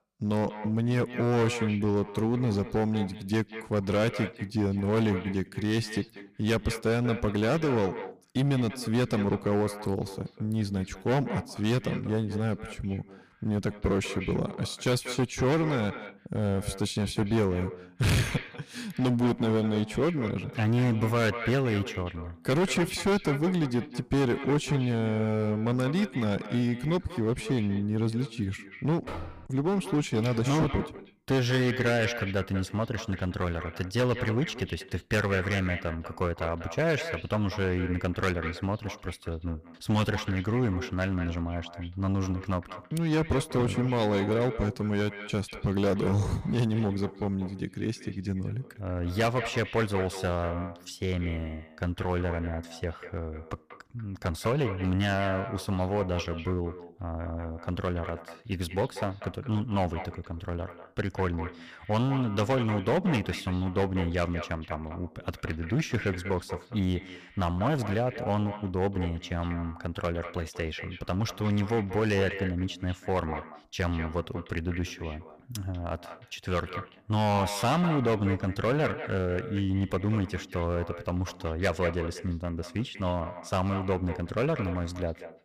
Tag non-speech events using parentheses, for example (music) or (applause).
но мне очень было трудно запомнить, где квадратик, где нолик, где крестик. Я постоянно поглядывал. Именно цветом руководствовался не значком, а цветом. Я не знаю, почему мне так проще было. А сейчас все черное, э, точнее, все белое. (laughs) ну, будет, наверное, и черное же. Они бывают белые и черные. Короче, все это выглядит теперь очень монолитно, и кнопки вообще не различишь. Ну, в любом случае, надо Но щупать. Вот... Ты же играешь, когда ты не смотришь на контроллер. Это дело привычки, то есть ты в первое время там какое-то обучаешься, а потом уже и на контроллер не смотришь, просто ну, смотришь на игру и машинально нажимаешь там на нужные кнопки. Ну, я просто э- очень мало играл, поэтому я часто поглядывал. Я не мог запомнить, где крестик, где нолик. Я вообще пользовался всеми контроллерами от всех консолей. У меня у самого даже был контроллер от Xbox, который, ну, новый такой контроллер прикольный. Он довольно удобный, то есть он удобнее явно, чем там у, от предыдущих Xbox, и на мой взгляд он удобнее, чем контроллер PlayStation, потому что у него более эргономичная форма, чем вот у предыдущего э, от четверки. Но самый удобный контроллер, э, и не подумайте, что это потому, что я владелец Nintendo Switch, но самый удобный контроллер, на мой взгляд,